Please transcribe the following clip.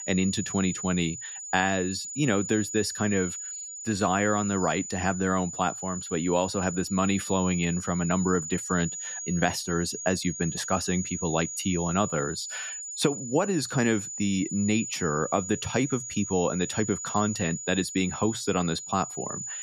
and into 2020 as you know there's this kind of Desire on the right to have their own platforms, but you also have this money flowing in from a number of different investors, as you've been discussing, people like Teal and others. So, what is kind of the nature of the type of people and the type of content that is being hosted on this platform?